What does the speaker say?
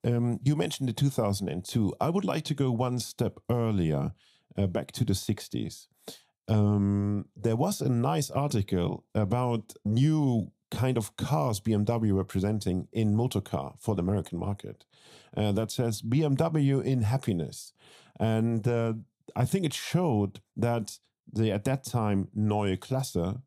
you mentioned the 2002. I would like to go one step earlier, uh, back to the 60s. Um, there was a nice article about new kind of cars BMW were presenting in motor car for the American market uh, that says BMW in happiness. And uh, I think it showed that the at that time Neue Klasse